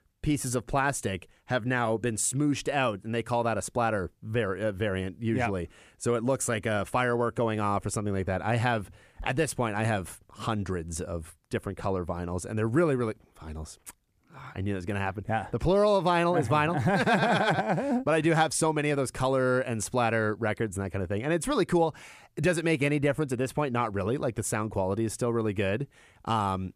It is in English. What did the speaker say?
Pieces of plastic have now been smooshed out, and they call that a splatter variant usually. Yeah. So it looks like a firework going off or something like that. I have, at this point, I have hundreds of different color vinyls, and they're really, really. vinyls. I knew that was going to happen. Yeah. The plural of vinyl is vinyl. but I do have so many of those color and splatter records and that kind of thing. And it's really cool. Does it make any difference at this point? Not really. Like the sound quality is still really good. Um,